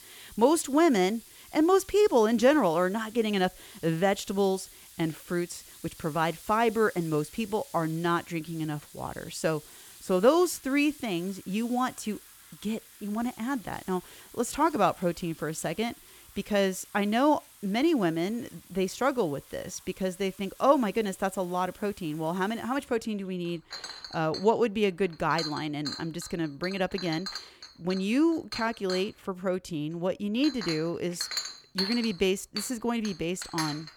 Most women and most people in general are not getting enough vegetables and fruits, which provide fiber, and most people are not drinking enough water. So so those three things you want to. Get you want to add that now? Let's talk about protein for a second because I know many women they struggle with this because they think, oh my goodness, that's a lot of protein. Well, how many, how much protein do we need? Uh, what would be a good guideline? And I'm just gonna bring it up again. When you calculate for protein, what you need to do is you're gonna be based. This is going to be based on